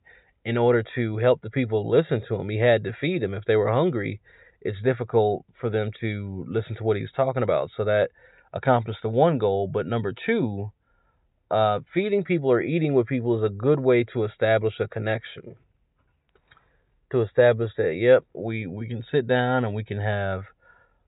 in order to help the people listen to him he had to feed them if they were hungry it's difficult for them to listen to what he's talking about so that accomplished the one goal but number two uh, feeding people or eating with people is a good way to establish a connection to establish that yep we, we can sit down and we can have